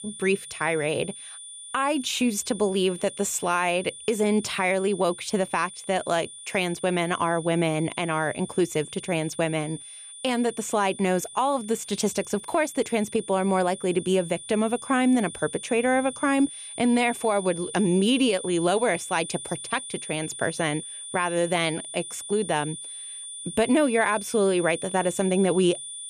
brief tirade. I choose to believe that the slide is entirely woke to the fact that like trans women are women and are inclusive to trans women and that the slide knows all of the statistics of course that trans people are more likely to be a victim of a crime than a perpetrator of a crime and therefore would immediately lower a slide to protect a trans person rather than exclude them but no you're absolutely right that that is something that we